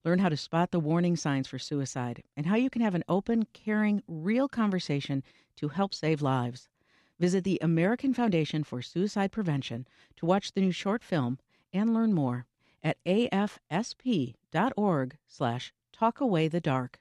learn how to spot the warning signs for suicide and how you can have an open caring real conversation to help save lives visit the american foundation for suicide prevention to watch the new short film and learn more at afsp.org slash talkawaythedark